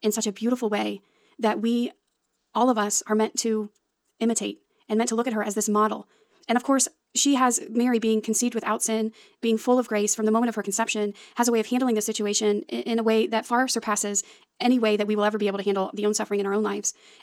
in such a beautiful way that we, all of us, are meant to imitate and meant to look at her as this model. And of course, she has Mary being conceived without sin, being full of grace from the moment of her conception, has a way of handling this situation in a way that far surpasses any way that we will ever be able to handle the own suffering in our own lives.